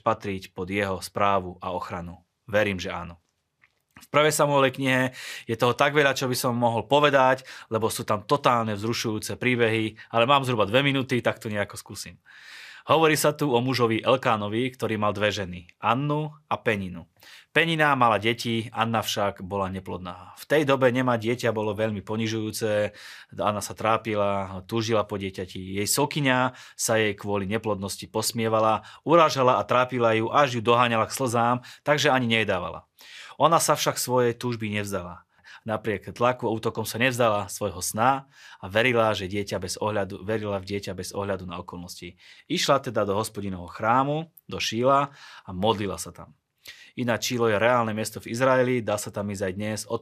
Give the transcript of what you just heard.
patriť pod jeho správu a ochranu. Verím, že áno v prvej Samuelovej knihe. Je toho tak veľa, čo by som mohol povedať, lebo sú tam totálne vzrušujúce príbehy, ale mám zhruba dve minúty, tak to nejako skúsim. Hovorí sa tu o mužovi Elkánovi, ktorý mal dve ženy, Annu a Peninu. Penina mala deti, Anna však bola neplodná. V tej dobe nemá dieťa, bolo veľmi ponižujúce, Anna sa trápila, túžila po dieťati. Jej sokyňa sa jej kvôli neplodnosti posmievala, urážala a trápila ju, až ju doháňala k slzám, takže ani nejedávala. Ona sa však svojej túžby nevzdala. Napriek tlaku útokom sa nevzdala svojho sna a verila, že dieťa bez ohľadu, verila v dieťa bez ohľadu na okolnosti. Išla teda do hospodinovho chrámu, do Šíla a modlila sa tam. Iná Čílo je reálne miesto v Izraeli, dá sa tam ísť aj dnes,